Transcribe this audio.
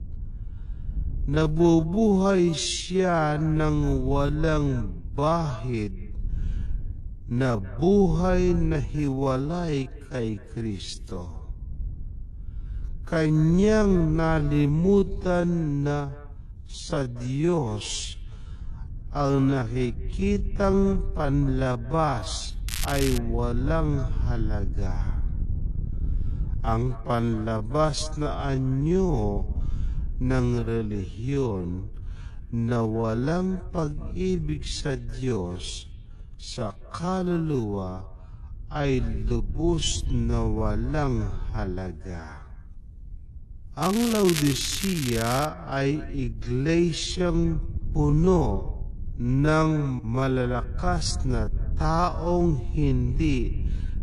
Nabubuhay siya ng walang bahid na buhay na hiwalay kay Kristo. Kanyang nalimutan na sa Diyos ang nakikitang panlabas ay walang halaga ang panlabas na anyo ng relihiyon na walang pag-ibig sa Diyos sa kaluluwa ay lubos na walang halaga. Ang Laodicea ay iglesyang puno ng malalakas na taong hindi